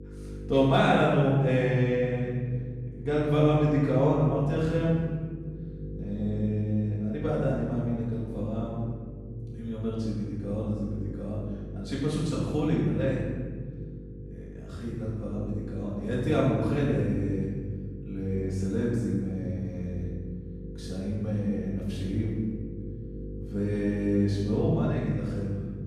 טוב, מה היה לנו? Uh, גל גברם בדיכאון, אמרתי לכם? Uh, אני בעדה, אני מאמין לגל גברם. אם היא אומרת שהיא בדיכאון, אז היא בדיכאון. אנשים פשוט שלחו לי מלא. Uh, אחי, גל גברם בדיכאון. נהייתי המומחה לסלבז ל- עם קשיים uh, uh, נפשיים. ושמעו, מה אני אגיד לכם?